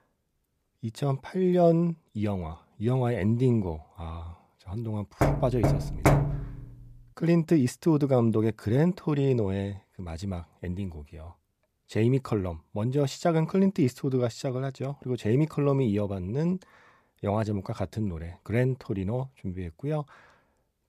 (2008년) 이 영화 이 영화의 엔딩곡 아 한동안 푹 빠져 있었습니다 클린트 이스트우드 감독의 그랜토리노의 그 마지막 엔딩곡이요 제이미 컬럼 먼저 시작은 클린트 이스트우드가 시작을 하죠 그리고 제이미 컬럼이 이어받는 영화 제목과 같은 노래 그랜토리노